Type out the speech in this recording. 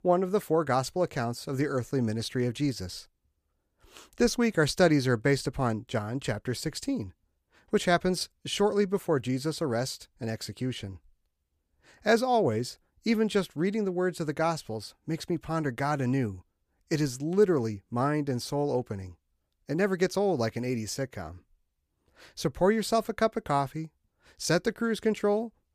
one of the four Gospel accounts of the earthly ministry of Jesus. This week, our studies are based upon John chapter 16, which happens shortly before Jesus' arrest and execution. As always, even just reading the words of the Gospels makes me ponder God anew. It is literally mind and soul opening, it never gets old like an 80s sitcom. So pour yourself a cup of coffee, set the cruise control,